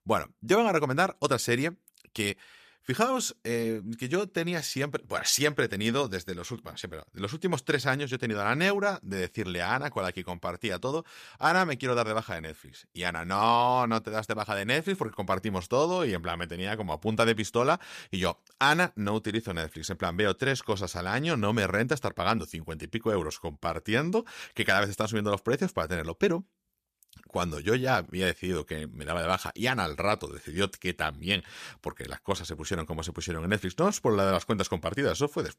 Bueno, yo vengo a recomendar otra serie que. Fijaos eh, que yo tenía siempre, bueno, siempre he tenido desde los, bueno, siempre, no, de los últimos tres años, yo he tenido a la neura de decirle a Ana, con la que compartía todo, Ana, me quiero dar de baja de Netflix. Y Ana, no, no te das de baja de Netflix porque compartimos todo y en plan me tenía como a punta de pistola. Y yo, Ana, no utilizo Netflix. En plan, veo tres cosas al año, no me renta estar pagando cincuenta y pico euros compartiendo, que cada vez están subiendo los precios para tenerlo, pero... Cuando yo ya había decidido que me daba de baja, y Ana al rato decidió que también, porque las cosas se pusieron como se pusieron en Netflix, no es por la de las cuentas compartidas, eso fue